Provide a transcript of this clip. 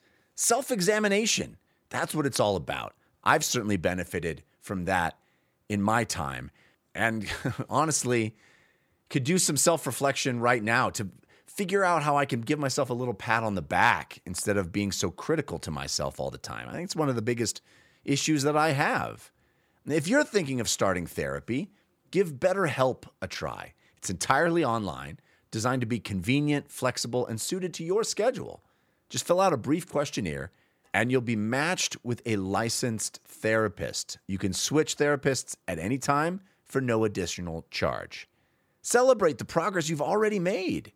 Self examination, that's what it's all about. I've certainly benefited from that in my time and honestly could do some self reflection right now to figure out how I can give myself a little pat on the back instead of being so critical to myself all the time. I think it's one of the biggest. Issues that I have. If you're thinking of starting therapy, give BetterHelp a try. It's entirely online, designed to be convenient, flexible, and suited to your schedule. Just fill out a brief questionnaire and you'll be matched with a licensed therapist. You can switch therapists at any time for no additional charge. Celebrate the progress you've already made